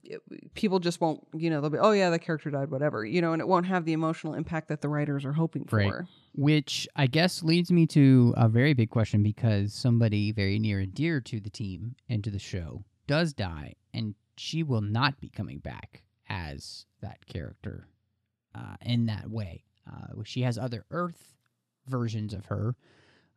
people just won't, you know, they'll be, oh, yeah, the character died, whatever, you know, and it won't have the emotional impact that the writers are hoping right. for. Which I guess leads me to a very big question because somebody very near and dear to the team and to the show does die, and she will not be coming back as that character uh, in that way. Uh, she has other Earth versions of her,